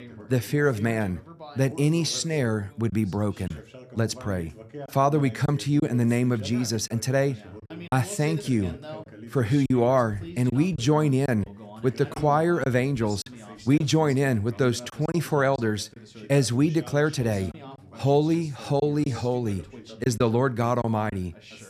the fear of man that any snare would be broken. Let's pray. Father, we come to you in the name of Jesus. And today, I thank you for who you are. And we join in with the choir of angels, we join in with those 24 elders as we declare today, Holy, Holy, Holy. Is the Lord God Almighty,